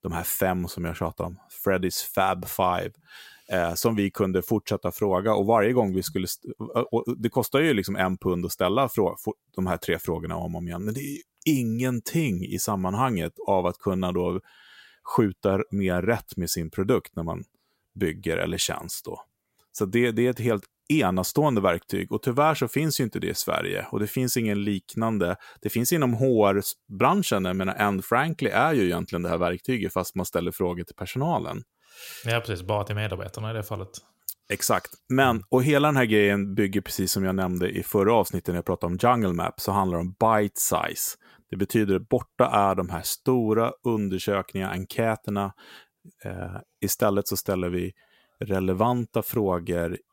de här fem som jag pratade om, Freddy's Fab Five som vi kunde fortsätta fråga och varje gång vi skulle... St- det kostar ju liksom en pund att ställa frå- de här tre frågorna om och om igen men det är ju ingenting i sammanhanget av att kunna då skjuta mer rätt med sin produkt när man bygger eller tjänst. Då. Så det, det är ett helt enastående verktyg och tyvärr så finns ju inte det i Sverige och det finns ingen liknande. Det finns inom HR-branschen, men menar, and frankly är ju egentligen det här verktyget fast man ställer frågor till personalen. Ja, precis. Bara till medarbetarna i det fallet. Exakt. Men, och hela den här grejen bygger, precis som jag nämnde i förra avsnittet, när jag pratade om Jungle Map, så handlar det om bite size. Det betyder att borta är de här stora undersökningarna, enkäterna. Eh, istället så ställer vi relevanta frågor